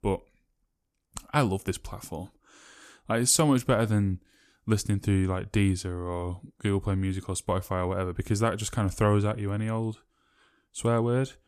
but I love this platform. Like, it's so much better than. Listening to like Deezer or Google Play Music or Spotify or whatever, because that just kind of throws at you any old swear word.